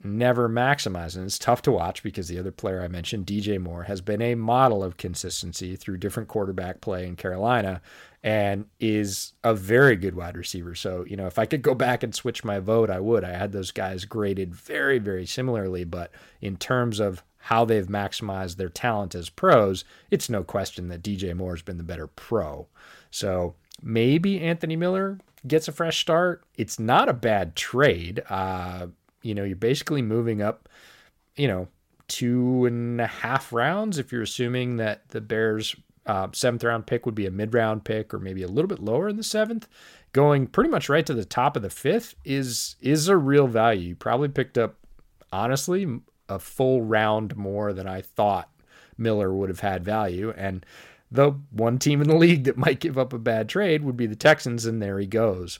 never maximizing. It's tough to watch because the other player I mentioned, DJ Moore, has been a model of consistency through different quarterback play in Carolina and is a very good wide receiver. So, you know, if I could go back and switch my vote, I would. I had those guys graded very, very similarly. But in terms of how they've maximized their talent as pros, it's no question that DJ Moore has been the better pro. So maybe Anthony Miller gets a fresh start. It's not a bad trade. Uh, you know, you're basically moving up, you know, two and a half rounds. If you're assuming that the Bears' uh, seventh round pick would be a mid round pick or maybe a little bit lower in the seventh, going pretty much right to the top of the fifth is is a real value. You probably picked up honestly a full round more than I thought Miller would have had value and the one team in the league that might give up a bad trade would be the texans and there he goes